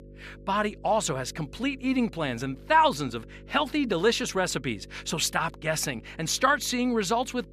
body also has complete eating plans and thousands of healthy delicious recipes so stop guessing and start seeing results with